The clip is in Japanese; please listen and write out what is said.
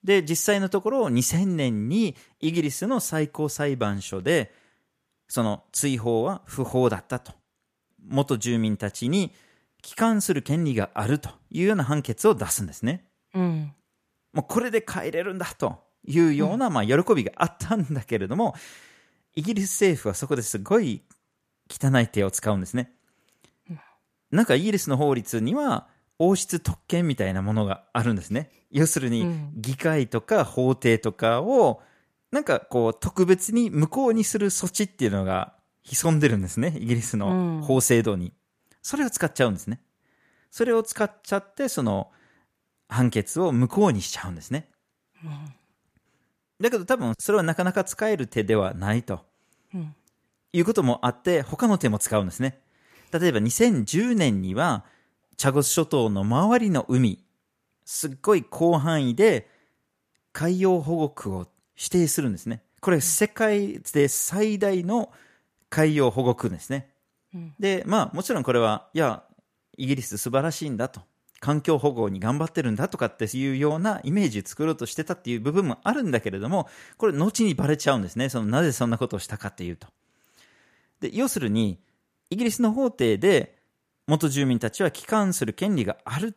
で実際のところ2000年にイギリスの最高裁判所でその追放は不法だったと元住民たちに帰還する権利があるというような判決を出すんですね、うん、もうこれで帰れるんだというようなまあ喜びがあったんだけれども、うんイギリス政府はそこですごい汚い手を使うんんですねなんかイギリスの法律には王室特権みたいなものがあるんですね要するに議会とか法廷とかをなんかこう特別に無効にする措置っていうのが潜んでるんですねイギリスの法制度にそれを使っちゃうんですねそれを使っちゃってその判決を無効にしちゃうんですね、うんだけど、多分それはなかなか使える手ではないということもあって、他の手も使うんですね。例えば2010年には、チャゴス諸島の周りの海、すっごい広範囲で海洋保護区を指定するんですね。これ、世界で最大の海洋保護区ですね。で、まあ、もちろんこれは、いや、イギリス素晴らしいんだと。環境保護に頑張ってるんだとかっていうようなイメージを作ろうとしてたっていう部分もあるんだけれどもこれ後にばれちゃうんですねそのなぜそんなことをしたかっていうとで要するにイギリスの法廷で元住民たちは帰還する権利がある